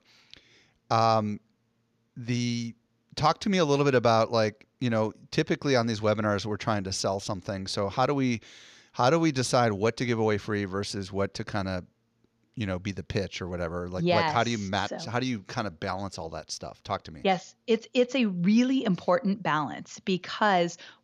um, the talk to me a little bit about like you know typically on these webinars we're trying to sell something so how do we how do we decide what to give away free versus what to kind of you know be the pitch or whatever like, yes. like how do you match so. how do you kind of balance all that stuff talk to me yes it's it's a really important balance because